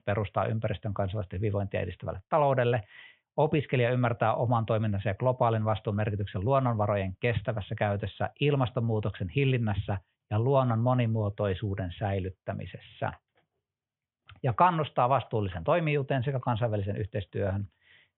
ympäristön kansalaisten hyvinvointia edistävälle taloudelle. Opiskelija ymmärtää oman toimintansa ja globaalin vastuun merkityksen luonnonvarojen kestävässä käytössä, ilmastonmuutoksen hillinnässä – ja luonnon monimuotoisuuden säilyttämisessä. Ja kannustaa vastuullisen toimijuuteen sekä kansainvälisen yhteistyöhön